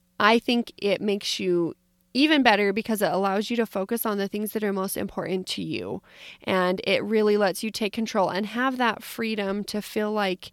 I think it makes you. Even better because it allows you to focus on the things that are most important to you. And it really lets you take control and have that freedom to feel like